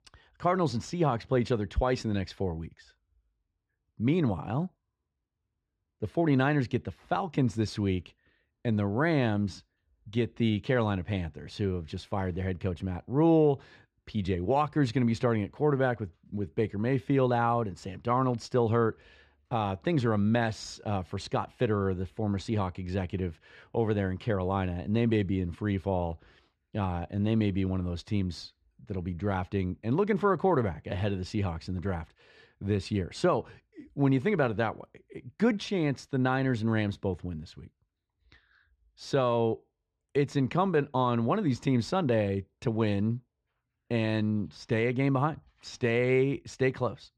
Cardinals and Seahawks play each other twice in the next 4 weeks. Meanwhile, the 49ers get the Falcons this week, and the Rams get the Carolina Panthers who have just fired their head coach Matt Rule. PJ Walker is going to be starting at quarterback with, with Baker Mayfield out and Sam Darnold still hurt. Uh, things are a mess uh, for Scott Fitterer, the former Seahawk executive over there in Carolina. And they may be in free fall. Uh, and they may be one of those teams that'll be drafting and looking for a quarterback ahead of the Seahawks in the draft this year. So when you think about it that way, good chance the Niners and Rams both win this week. So it's incumbent on one of these teams Sunday to win. And stay a game behind. Stay, stay close.